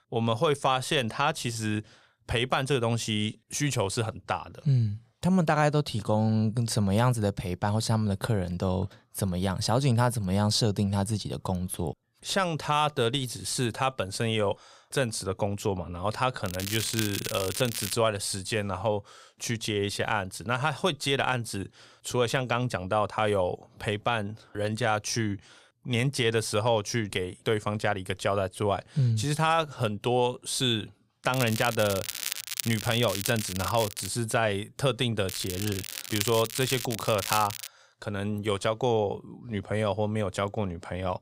我们会发现，他其实陪伴这个东西需求是很大的。嗯，他们大概都提供什么样子的陪伴，或是他们的客人都怎么样？小景他怎么样设定他自己的工作？像他的例子是，他本身也有正职的工作嘛，然后他可能就是呃，正职之外的时间，然后去接一些案子。那他会接的案子，除了像刚刚讲到他有陪伴人家去年节的时候去给对方家里一个交代之外、嗯，其实他很多是当人家的女朋友一阵子，然后只是在特定的节日，比如说这些顾客他。可能有交过女朋友或没有交过女朋